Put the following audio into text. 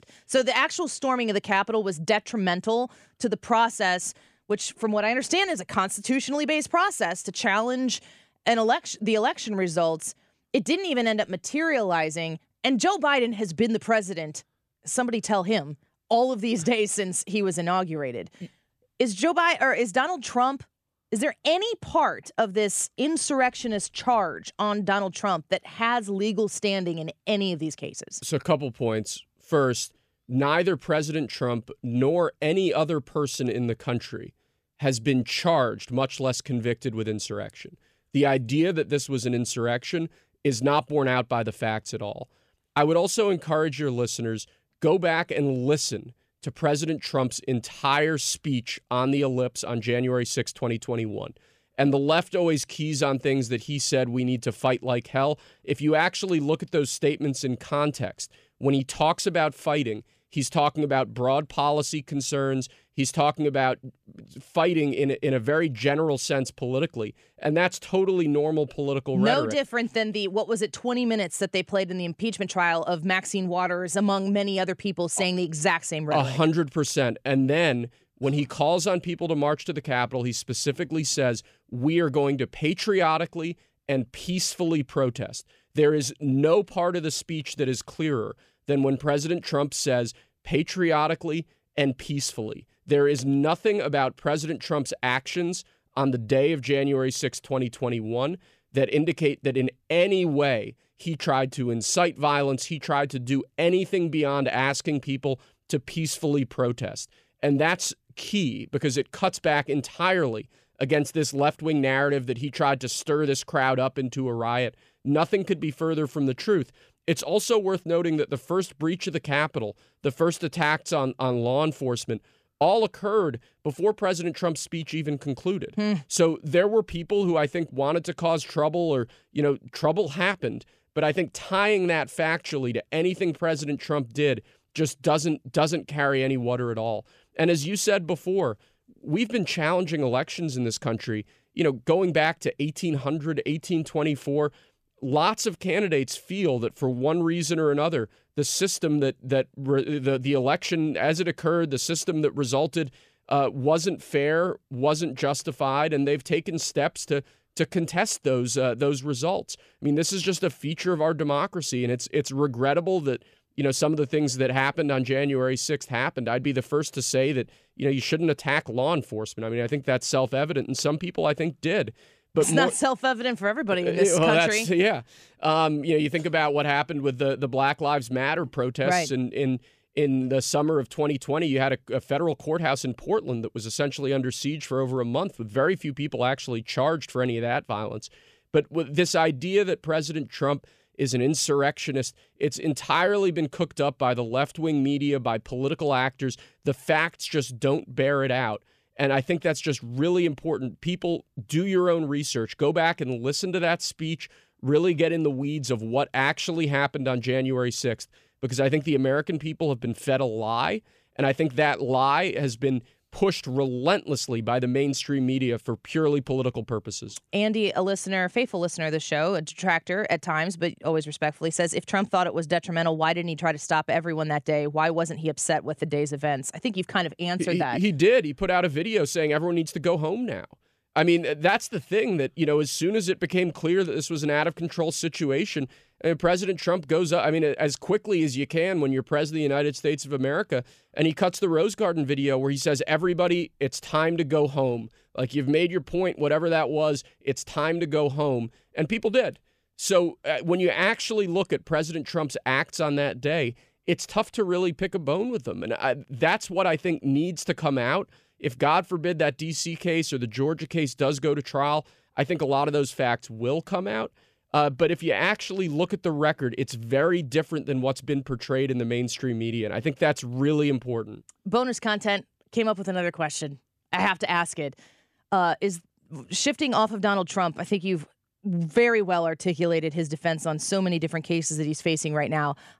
So the actual storming of the Capitol was detrimental to the process which from what i understand is a constitutionally based process to challenge an election the election results it didn't even end up materializing and joe biden has been the president somebody tell him all of these days since he was inaugurated is joe biden or is donald trump is there any part of this insurrectionist charge on donald trump that has legal standing in any of these cases so a couple points first neither president trump nor any other person in the country has been charged, much less convicted with insurrection. The idea that this was an insurrection is not borne out by the facts at all. I would also encourage your listeners go back and listen to President Trump's entire speech on the ellipse on January 6, 2021. And the left always keys on things that he said we need to fight like hell. If you actually look at those statements in context, when he talks about fighting, He's talking about broad policy concerns. He's talking about fighting in a, in a very general sense politically. And that's totally normal political no rhetoric. No different than the, what was it, 20 minutes that they played in the impeachment trial of Maxine Waters, among many other people, saying the exact same rhetoric. 100%. And then when he calls on people to march to the Capitol, he specifically says, we are going to patriotically and peacefully protest. There is no part of the speech that is clearer. Than when President Trump says patriotically and peacefully, there is nothing about President Trump's actions on the day of January 6, 2021, that indicate that in any way he tried to incite violence, he tried to do anything beyond asking people to peacefully protest. And that's key because it cuts back entirely against this left-wing narrative that he tried to stir this crowd up into a riot. Nothing could be further from the truth it's also worth noting that the first breach of the capitol the first attacks on, on law enforcement all occurred before president trump's speech even concluded hmm. so there were people who i think wanted to cause trouble or you know trouble happened but i think tying that factually to anything president trump did just doesn't doesn't carry any water at all and as you said before we've been challenging elections in this country you know going back to 1800 1824 Lots of candidates feel that, for one reason or another, the system that that re, the the election as it occurred, the system that resulted, uh, wasn't fair, wasn't justified, and they've taken steps to to contest those uh, those results. I mean, this is just a feature of our democracy, and it's it's regrettable that you know some of the things that happened on January sixth happened. I'd be the first to say that you know you shouldn't attack law enforcement. I mean, I think that's self evident, and some people I think did. But it's more, not self-evident for everybody in this well, country. yeah um, you know you think about what happened with the, the Black Lives Matter protests right. in, in, in the summer of 2020 you had a, a federal courthouse in Portland that was essentially under siege for over a month with very few people actually charged for any of that violence. But with this idea that President Trump is an insurrectionist, it's entirely been cooked up by the left-wing media, by political actors. The facts just don't bear it out. And I think that's just really important. People, do your own research. Go back and listen to that speech. Really get in the weeds of what actually happened on January 6th, because I think the American people have been fed a lie. And I think that lie has been. Pushed relentlessly by the mainstream media for purely political purposes. Andy, a listener, a faithful listener of the show, a detractor at times, but always respectfully, says if Trump thought it was detrimental, why didn't he try to stop everyone that day? Why wasn't he upset with the day's events? I think you've kind of answered he, that. He did. He put out a video saying everyone needs to go home now. I mean, that's the thing that, you know, as soon as it became clear that this was an out of control situation, and President Trump goes up, I mean, as quickly as you can when you're president of the United States of America. And he cuts the Rose Garden video where he says, everybody, it's time to go home. Like, you've made your point, whatever that was, it's time to go home. And people did. So uh, when you actually look at President Trump's acts on that day, it's tough to really pick a bone with them. And I, that's what I think needs to come out. If God forbid that D.C. case or the Georgia case does go to trial, I think a lot of those facts will come out. Uh, but if you actually look at the record, it's very different than what's been portrayed in the mainstream media. And I think that's really important. Bonus content came up with another question. I have to ask it. Uh, is, shifting off of Donald Trump, I think you've very well articulated his defense on so many different cases that he's facing right now.